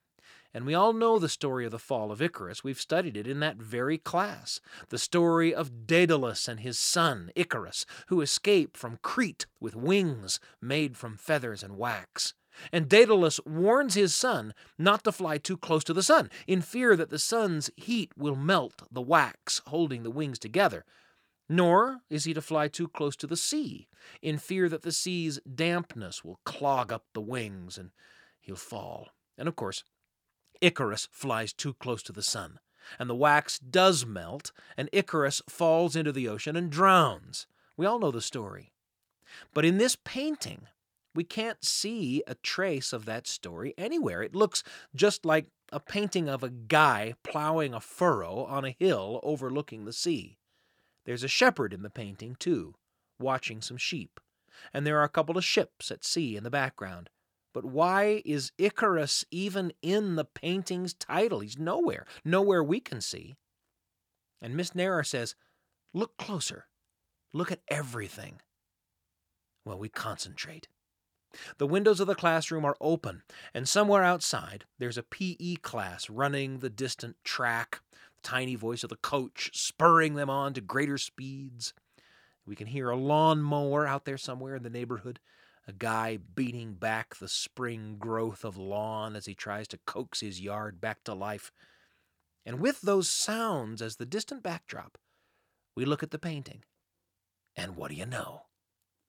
And we all know the story of the fall of Icarus. We've studied it in that very class the story of Daedalus and his son Icarus, who escape from Crete with wings made from feathers and wax. And Daedalus warns his son not to fly too close to the sun, in fear that the sun's heat will melt the wax holding the wings together. Nor is he to fly too close to the sea, in fear that the sea's dampness will clog up the wings and he'll fall. And of course, Icarus flies too close to the sun, and the wax does melt, and Icarus falls into the ocean and drowns. We all know the story. But in this painting, we can't see a trace of that story anywhere. It looks just like a painting of a guy plowing a furrow on a hill overlooking the sea. There's a shepherd in the painting, too, watching some sheep. And there are a couple of ships at sea in the background. But why is Icarus even in the painting's title? He's nowhere, nowhere we can see. And Miss Nair says, Look closer, look at everything. Well, we concentrate. The windows of the classroom are open, and somewhere outside there's a P.E. class running the distant track, the tiny voice of the coach spurring them on to greater speeds. We can hear a lawn mower out there somewhere in the neighborhood, a guy beating back the spring growth of lawn as he tries to coax his yard back to life. And with those sounds as the distant backdrop, we look at the painting, and what do you know?